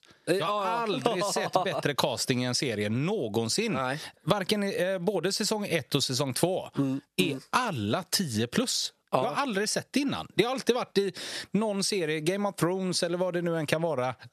Jag har aldrig ja. sett bättre casting i en serie någonsin. Nej. Varken i säsong 1 säsong 2 mm. mm. i alla 10 plus. Jag har ja. aldrig sett det innan. Det har alltid varit i någon serie, Game of Thrones eller vad det nu än kan vara,